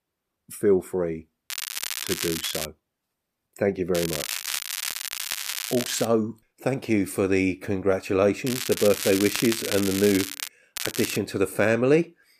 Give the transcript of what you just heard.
feel free to do so. Thank you very much. Also, thank you for the congratulations, the birthday wishes, and the new addition to the family.